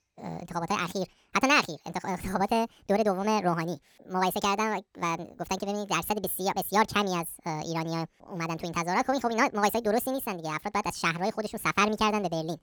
انتخابات های اخیر حتی نه اخیر انتخابات دور دوم روحانی مقایسه کردم و گفتن که ببینید درصد بسیار, بسیار, کمی از ایرانی ها اومدن تو این تظاهرات خب این خب اینا مقایسه های درستی نیستن دیگه افراد باید از شهرهای خودشون سفر میکردن به برلین